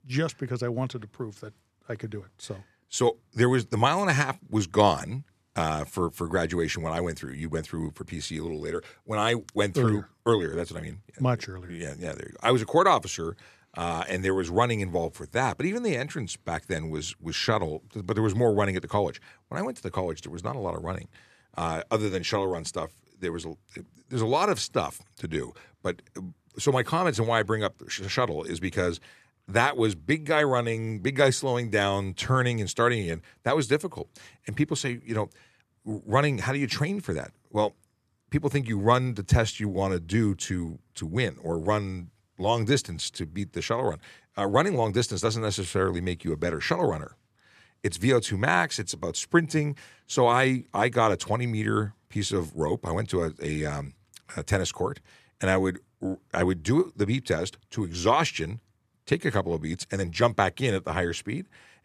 just because I wanted to prove that I could do it. so, so there was the mile and a half was gone uh, for for graduation when I went through. you went through for PC a little later. when I went through earlier, earlier that's what I mean yeah, much earlier. yeah yeah there you go. I was a court officer uh, and there was running involved for that, but even the entrance back then was, was shuttle, but there was more running at the college. When I went to the college, there was not a lot of running uh, other than shuttle run stuff, there was a, there's a lot of stuff to do. But so my comments and why I bring up the sh- shuttle is because that was big guy running, big guy slowing down, turning and starting again. That was difficult. And people say, you know, running. How do you train for that? Well, people think you run the test you want to do to to win or run long distance to beat the shuttle run. Uh, running long distance doesn't necessarily make you a better shuttle runner. It's VO two max. It's about sprinting. So I I got a twenty meter piece of rope. I went to a, a, um, a tennis court. And I would, I would do the beep test to exhaustion, take a couple of beats, and then jump back in at the higher speed.